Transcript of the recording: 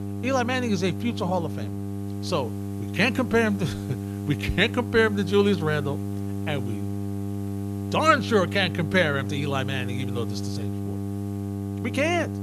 Eli Manning is a future Hall of Famer. So we can't compare him to we can't compare him to Julius Randall, and we. Darn sure can't compare him to Eli Manning, even though it's the same sport. We can't,